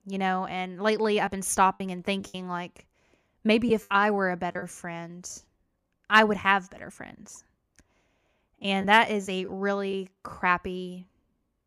You know, and lately I've been stopping and thinking, like, maybe if I were a better friend. I would have better friends. And that is a really crappy